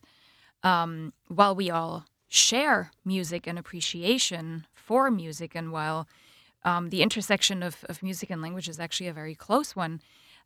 um, while we all share music and appreciation for music, and while um, the intersection of, of music and language is actually a very close one,